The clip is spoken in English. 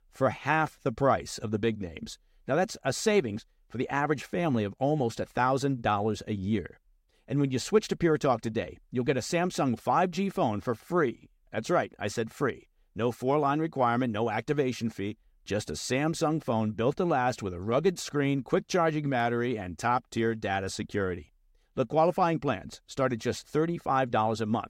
for half the price of the big names now that's a savings for the average family of almost a thousand dollars a year and when you switch to Pure Talk today, you'll get a Samsung 5G phone for free. That's right, I said free. No four-line requirement, no activation fee. Just a Samsung phone built to last, with a rugged screen, quick charging battery, and top-tier data security. The qualifying plans start at just $35 a